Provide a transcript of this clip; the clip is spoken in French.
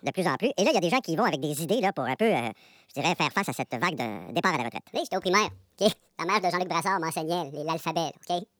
De plus en plus et là il y a des gens qui vont avec des idées là pour un peu euh, je dirais faire face à cette vague de départ à la retraite. Hey, J'étais au primaire. Okay. La mère de Jean-Luc Brassard m'enseignait l'alphabet, OK?